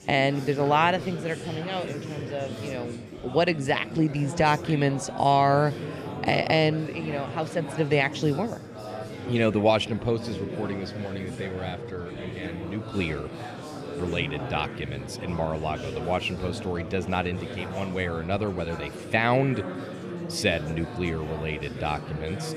And there's a lot of things that are coming out in terms of, you know, what exactly these documents are, and you know how sensitive they actually were. You know, the Washington Post is reporting this morning that they were after again nuclear. Related documents in Mar a Lago. The Washington Post story does not indicate one way or another whether they found said nuclear related documents.